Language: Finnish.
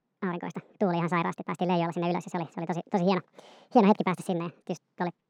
aurinkoista tuuli ihan sairaasti. Päästiin leijoilla sinne ylös ja se oli, se oli tosi, tosi hieno, hieno, hetki päästä sinne. Ja just oli